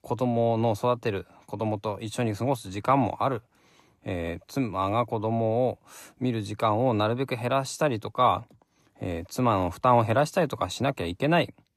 子供の育てる子供と一緒に過ごす時間もあるえー、妻が子供を見る時間をなるべく減らしたりとか、えー、妻の負担を減らしたりとかしなきゃいけない